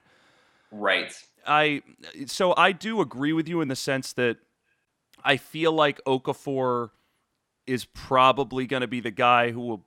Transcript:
Right. I so I do agree with you in the sense that I feel like Okafor is probably going to be the guy who will